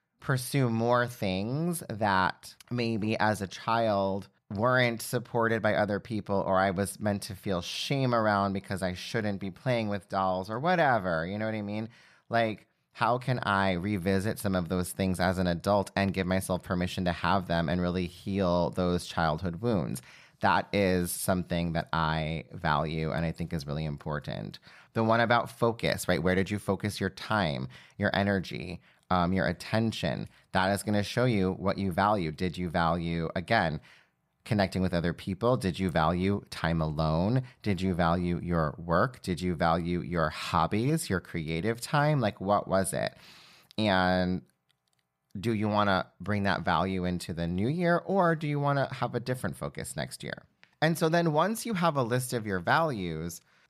Pursue more things that maybe as a child weren't supported by other people, or I was meant to feel shame around because I shouldn't be playing with dolls or whatever. You know what I mean? Like, how can I revisit some of those things as an adult and give myself permission to have them and really heal those childhood wounds? That is something that I value and I think is really important. The one about focus, right? Where did you focus your time, your energy? Um, your attention, that is going to show you what you value. Did you value, again, connecting with other people? Did you value time alone? Did you value your work? Did you value your hobbies, your creative time? Like, what was it? And do you want to bring that value into the new year or do you want to have a different focus next year? And so, then once you have a list of your values